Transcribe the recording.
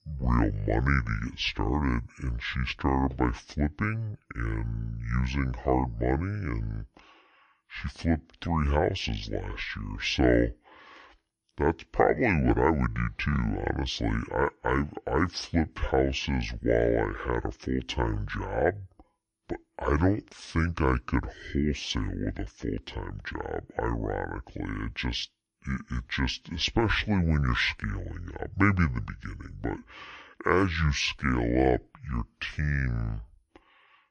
real money to get started. And she started by flipping and using hard money and she flipped three houses last year, so that's probably what I would do too. Honestly, I i, I flipped houses while I had a full time job, but I don't think I could wholesale with a full time job. Ironically, it just it just especially when you're scaling up. Maybe in the beginning, but as you scale up, your team